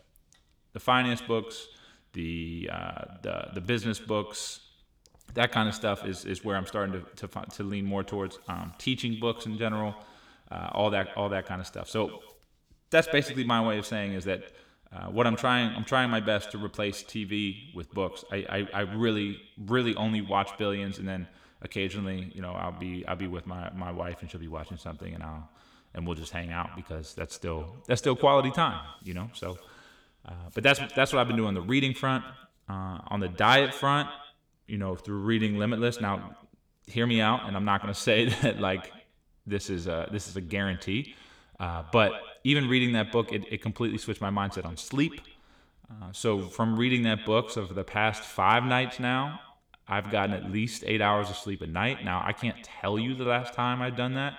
the finance books, the, uh, the the business books, that kind of stuff is is where I'm starting to to, to lean more towards um, teaching books in general, uh, all that all that kind of stuff. So that's basically my way of saying is that uh, what I'm trying I'm trying my best to replace TV with books. I, I, I really really only watch billions, and then occasionally you know I'll be I'll be with my my wife and she'll be watching something and I'll and we'll just hang out because that's still that's still quality time you know so uh, but that's that's what I've been doing on the reading front uh, on the diet front, you know through reading limitless now hear me out and I'm not gonna say that like this is a, this is a guarantee uh, but even reading that book it, it completely switched my mindset on sleep. Uh, so from reading that books so over the past five nights now, I've gotten at least eight hours of sleep a night. Now I can't tell you the last time i have done that.